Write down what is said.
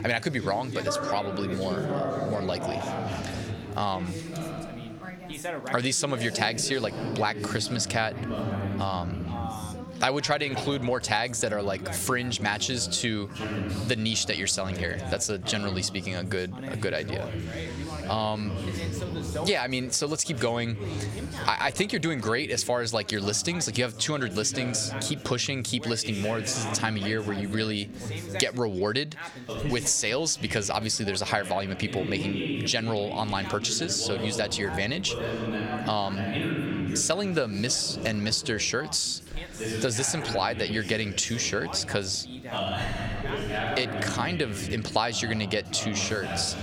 I mean, I could be wrong, but it's probably more um, more likely. Um, are these some of your tags here, like black Christmas cat? Um, I would try to include more tags that are like fringe matches to the niche that you're selling here. That's a generally speaking a good a good idea. Um, yeah, I mean, so let's keep going. I think you're doing great as far as like your listings. Like you have 200 listings. Keep pushing, keep listing more. This is the time of year where you really get rewarded with sales because obviously there's a higher volume of people making general online purchases. So use that to your advantage. Um, selling the Miss and Mr. shirts, does this imply that you're getting two shirts? Because it kind of implies you're going to get two shirts.